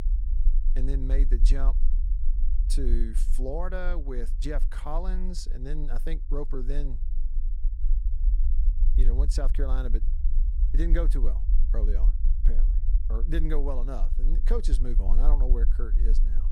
and then made the jump. To Florida with Jeff Collins, and then I think Roper then, you know, went South Carolina, but it didn't go too well early on, apparently, or didn't go well enough. And the coaches move on. I don't know where Kurt is now,